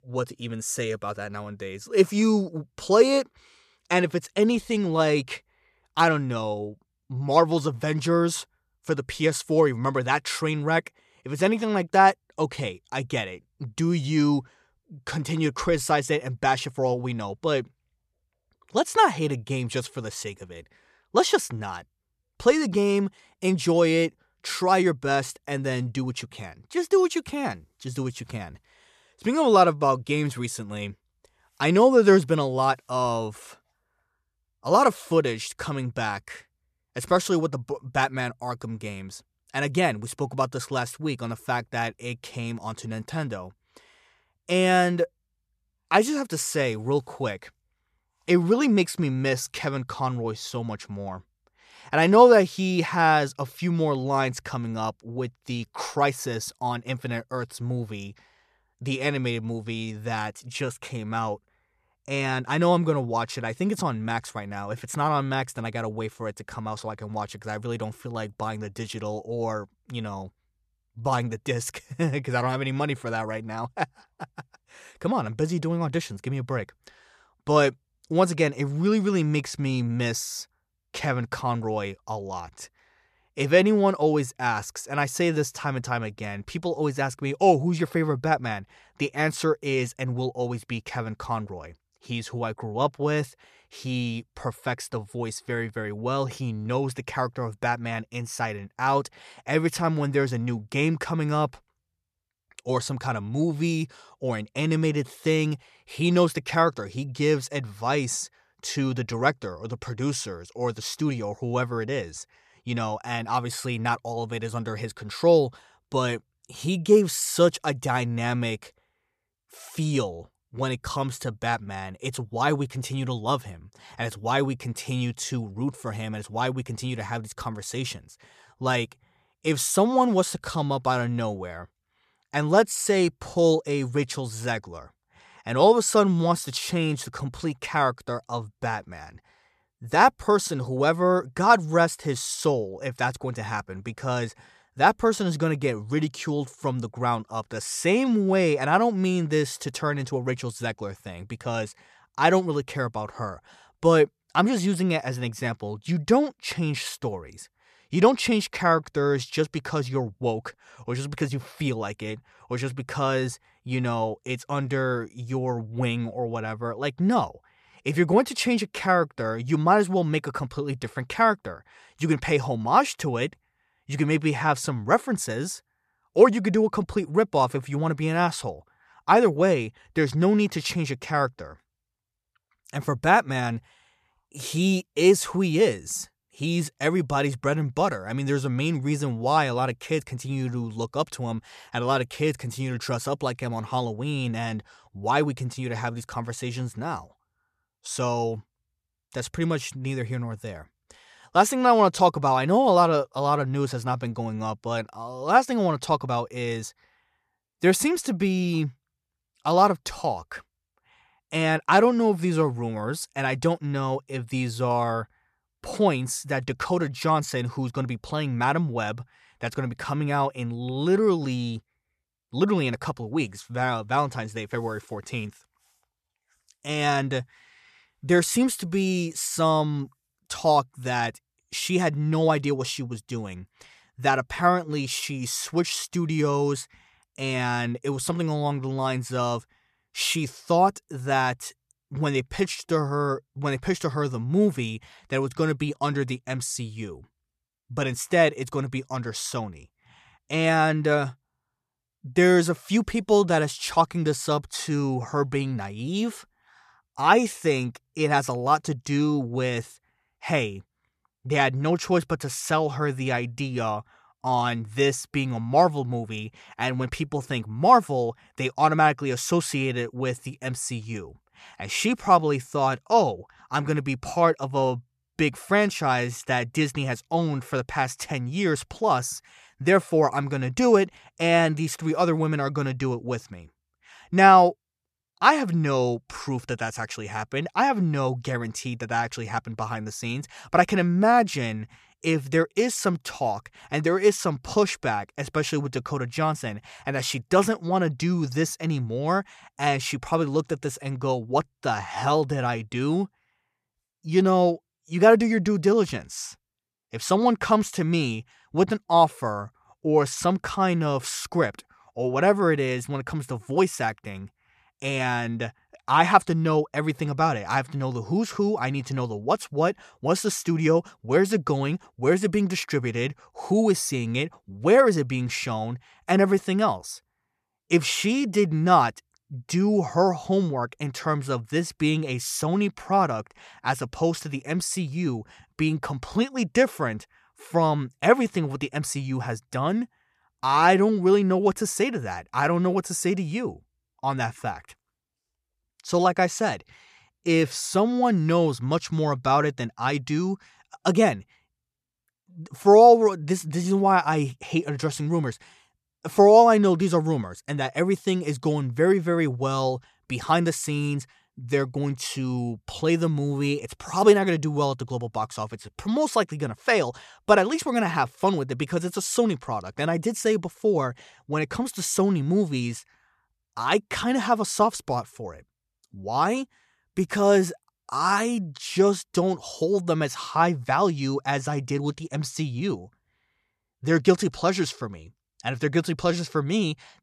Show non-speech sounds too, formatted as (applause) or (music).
what to even say about that nowadays. If you play it, and if it's anything like, I don't know, Marvel's Avengers for the PS4, you remember that train wreck? If it's anything like that, okay, I get it. Do you continue to criticize it and bash it for all we know? But let's not hate a game just for the sake of it. Let's just not. Play the game, enjoy it, try your best, and then do what you can. Just do what you can. Just do what you can. Speaking of a lot about games recently, I know that there's been a lot of a lot of footage coming back, especially with the Batman Arkham games. And again, we spoke about this last week on the fact that it came onto Nintendo. And I just have to say, real quick, it really makes me miss Kevin Conroy so much more. And I know that he has a few more lines coming up with the Crisis on Infinite Earths movie, the animated movie that just came out. And I know I'm going to watch it. I think it's on max right now. If it's not on max, then I got to wait for it to come out so I can watch it because I really don't feel like buying the digital or, you know, buying the disc because (laughs) I don't have any money for that right now. (laughs) come on, I'm busy doing auditions. Give me a break. But once again, it really, really makes me miss Kevin Conroy a lot. If anyone always asks, and I say this time and time again, people always ask me, oh, who's your favorite Batman? The answer is and will always be Kevin Conroy he's who i grew up with he perfects the voice very very well he knows the character of batman inside and out every time when there's a new game coming up or some kind of movie or an animated thing he knows the character he gives advice to the director or the producers or the studio or whoever it is you know and obviously not all of it is under his control but he gave such a dynamic feel when it comes to Batman, it's why we continue to love him and it's why we continue to root for him and it's why we continue to have these conversations. Like, if someone was to come up out of nowhere and let's say pull a Rachel Zegler and all of a sudden wants to change the complete character of Batman, that person, whoever, God rest his soul if that's going to happen because that person is going to get ridiculed from the ground up the same way and i don't mean this to turn into a rachel ziegler thing because i don't really care about her but i'm just using it as an example you don't change stories you don't change characters just because you're woke or just because you feel like it or just because you know it's under your wing or whatever like no if you're going to change a character you might as well make a completely different character you can pay homage to it you can maybe have some references, or you could do a complete ripoff if you want to be an asshole. Either way, there's no need to change a character. And for Batman, he is who he is. He's everybody's bread and butter. I mean, there's a main reason why a lot of kids continue to look up to him, and a lot of kids continue to dress up like him on Halloween, and why we continue to have these conversations now. So, that's pretty much neither here nor there. Last thing that I want to talk about. I know a lot of a lot of news has not been going up, but last thing I want to talk about is there seems to be a lot of talk. And I don't know if these are rumors and I don't know if these are points that Dakota Johnson who's going to be playing Madam Web that's going to be coming out in literally literally in a couple of weeks Valentine's Day February 14th. And there seems to be some Talk that she had no idea what she was doing, that apparently she switched studios, and it was something along the lines of she thought that when they pitched to her, when they pitched to her the movie that it was going to be under the MCU, but instead it's going to be under Sony, and uh, there's a few people that is chalking this up to her being naive. I think it has a lot to do with. Hey, they had no choice but to sell her the idea on this being a Marvel movie. And when people think Marvel, they automatically associate it with the MCU. And she probably thought, oh, I'm going to be part of a big franchise that Disney has owned for the past 10 years plus. Therefore, I'm going to do it. And these three other women are going to do it with me. Now, I have no proof that that's actually happened. I have no guarantee that that actually happened behind the scenes. But I can imagine if there is some talk and there is some pushback, especially with Dakota Johnson, and that she doesn't want to do this anymore. And she probably looked at this and go, What the hell did I do? You know, you got to do your due diligence. If someone comes to me with an offer or some kind of script or whatever it is when it comes to voice acting, and i have to know everything about it i have to know the who's who i need to know the what's what what's the studio where's it going where's it being distributed who is seeing it where is it being shown and everything else if she did not do her homework in terms of this being a sony product as opposed to the mcu being completely different from everything what the mcu has done i don't really know what to say to that i don't know what to say to you on that fact. So, like I said, if someone knows much more about it than I do, again, for all this, this is why I hate addressing rumors. For all I know, these are rumors, and that everything is going very, very well behind the scenes. They're going to play the movie. It's probably not going to do well at the global box office. It's most likely going to fail, but at least we're going to have fun with it because it's a Sony product. And I did say before, when it comes to Sony movies, I kind of have a soft spot for it. Why? Because I just don't hold them as high value as I did with the MCU. They're guilty pleasures for me. And if they're guilty pleasures for me,